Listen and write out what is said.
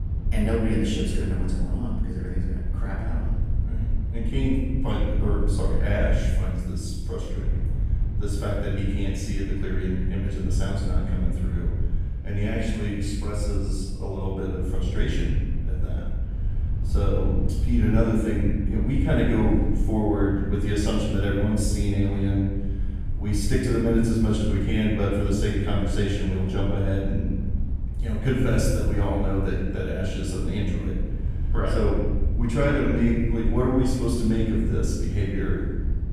and nobody in the ship's going to know what's going on because everything's going to crap out on him. right and kane finds or sorry ash finds this frustrating this fact that he can't see the clear in- image and the sounds not coming through and he actually expresses a little bit of frustration at that so to pete another thing you know, we kind of go forward with the assumption that everyone's seen alien we stick to the minutes as much as we can but for the sake of conversation we'll jump ahead and you know, confess that we all know that that Ash is an android. Right. So we try to make, like, what are we supposed to make of this behavior